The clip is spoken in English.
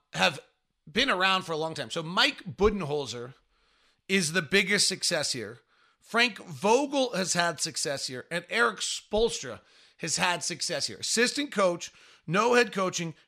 have been around for a long time. So Mike Budenholzer is the biggest success here. Frank Vogel has had success here, and Eric Spolstra has had success here. Assistant coach, no head coaching,